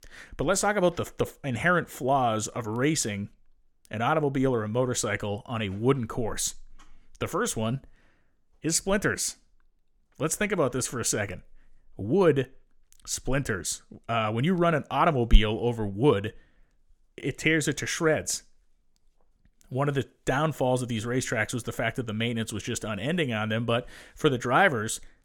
But let's talk about the, the inherent flaws of racing an automobile or a motorcycle on a wooden course. The first one is splinters. Let's think about this for a second. Wood splinters. Uh, when you run an automobile over wood, it tears it to shreds. One of the downfalls of these racetracks was the fact that the maintenance was just unending on them. But for the drivers,